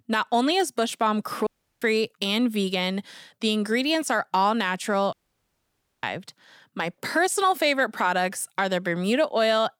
Not only is Bush Bomb cruelty-free and vegan, the ingredients are all natural derived. My personal favorite products are the Bermuda Oil